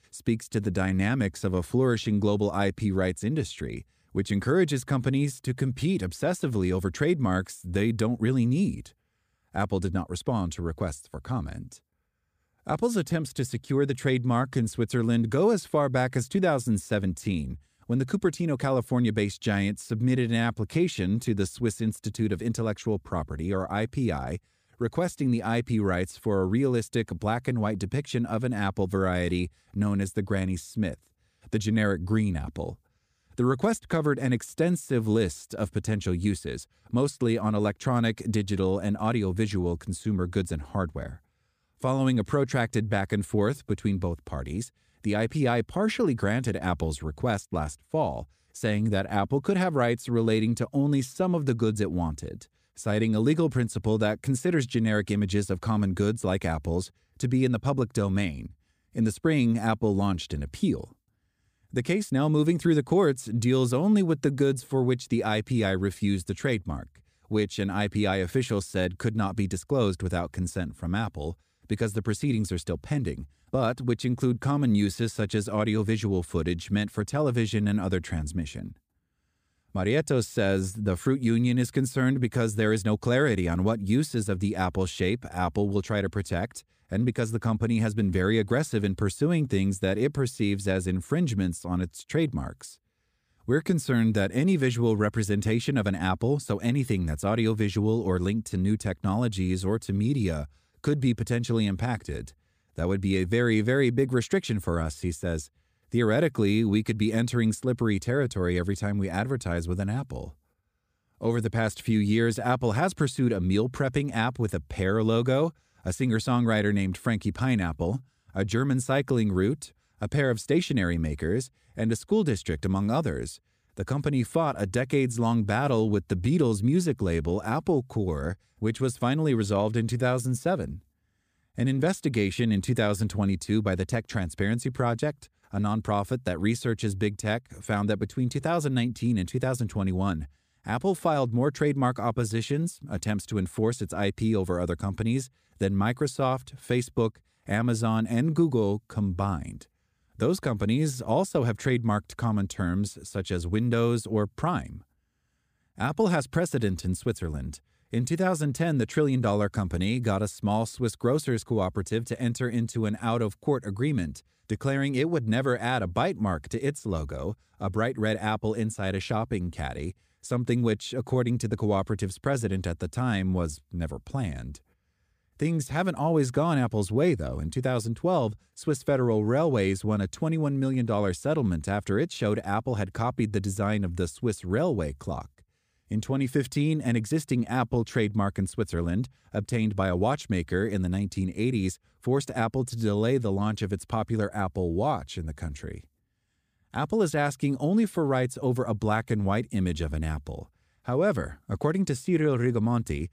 speaks to the dynamics of a flourishing global IP rights industry, which encourages companies to compete obsessively over trademarks they don't really need. Apple did not respond to requests for comment. Apple's attempts to secure the trademark in Switzerland go as far back as 2017. When the Cupertino, California based giant submitted an application to the Swiss Institute of Intellectual Property, or IPI, requesting the IP rights for a realistic black and white depiction of an apple variety known as the Granny Smith, the generic green apple. The request covered an extensive list of potential uses, mostly on electronic, digital, and audiovisual consumer goods and hardware. Following a protracted back and forth between both parties, the IPI partially granted Apple's request last fall, saying that Apple could have rights relating to only some of the goods it wanted, citing a legal principle that considers generic images of common goods like Apple's to be in the public domain. In the spring, Apple launched an appeal. The case now moving through the courts deals only with the goods for which the IPI refused the trademark, which an IPI official said could not be disclosed without consent from Apple. Because the proceedings are still pending, but which include common uses such as audiovisual footage meant for television and other transmission. Marietto says the Fruit Union is concerned because there is no clarity on what uses of the apple shape Apple will try to protect, and because the company has been very aggressive in pursuing things that it perceives as infringements on its trademarks. We're concerned that any visual representation of an apple, so anything that's audiovisual or linked to new technologies or to media, could be potentially impacted. That would be a very, very big restriction for us, he says. Theoretically, we could be entering slippery territory every time we advertise with an apple. Over the past few years, Apple has pursued a meal prepping app with a Pear logo, a singer songwriter named Frankie Pineapple, a German cycling route, a pair of stationery makers, and a school district, among others. The company fought a decades long battle with the Beatles' music label, Apple Corps, which was finally resolved in 2007. An investigation in 2022 by the Tech Transparency Project, a nonprofit that researches big tech, found that between 2019 and 2021, Apple filed more trademark oppositions, attempts to enforce its IP over other companies, than Microsoft, Facebook, Amazon, and Google combined. Those companies also have trademarked common terms such as Windows or Prime. Apple has precedent in Switzerland. In 2010, the trillion dollar company got a small Swiss grocers' cooperative to enter into an out of court agreement, declaring it would never add a bite mark to its logo, a bright red apple inside a shopping caddy, something which, according to the cooperative's president at the time, was never planned. Things haven't always gone Apple's way, though. In 2012, Swiss Federal Railways won a $21 million settlement after it showed Apple had copied the design of the Swiss Railway clock. In 2015, an existing Apple trademark in Switzerland, obtained by a watchmaker in the 1980s, forced Apple to delay the launch of its popular Apple Watch in the country. Apple is asking only for rights over a black and white image of an Apple. However, according to Cyril Rigomonti,